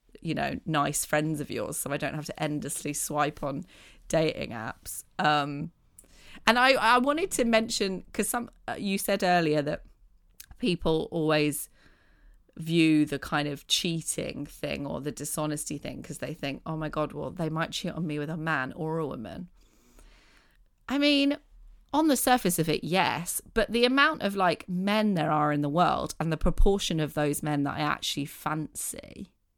You know, nice friends of yours, so I don't have to endlessly swipe on dating apps. Um, and I, I wanted to mention because some uh, you said earlier that people always view the kind of cheating thing or the dishonesty thing because they think, oh my god, well they might cheat on me with a man or a woman. I mean, on the surface of it, yes, but the amount of like men there are in the world and the proportion of those men that I actually fancy